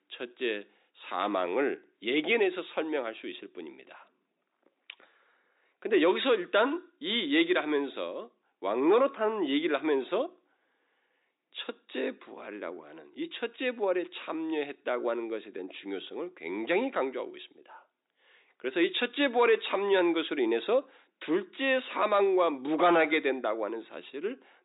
첫째 사망을 예견해서 설명할 수 있을 뿐입니다. 근데 여기서 일단 이 얘기를 하면서 왕 노릇한 얘기를 하면서, 첫째 부활이라고 하는 이 첫째 부활에 참여했다고 하는 것에 대한 중요성을 굉장히 강조하고 있습니다. 그래서 이 첫째 부활에 참여한 것으로 인해서 둘째 사망과 무관하게 된다고 하는 사실을